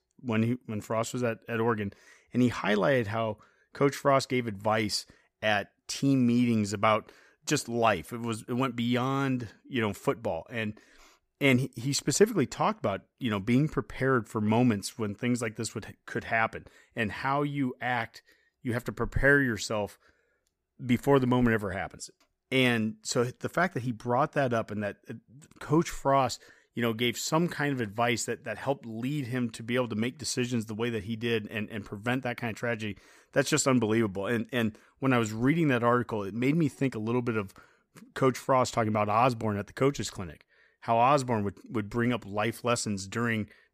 When he when Frost was at at Oregon, and he highlighted how Coach Frost gave advice at team meetings about just life. It was it went beyond you know football and and he, he specifically talked about you know being prepared for moments when things like this would could happen and how you act. You have to prepare yourself before the moment ever happens. And so the fact that he brought that up and that Coach Frost. You know, gave some kind of advice that, that helped lead him to be able to make decisions the way that he did and, and prevent that kind of tragedy. That's just unbelievable. And and when I was reading that article, it made me think a little bit of Coach Frost talking about Osborne at the coaches clinic. How Osborne would, would bring up life lessons during